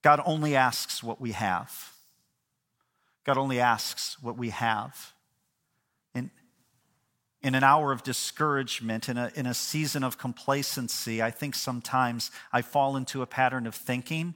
God only asks what we have. God only asks what we have. In, in an hour of discouragement, in a, in a season of complacency, I think sometimes I fall into a pattern of thinking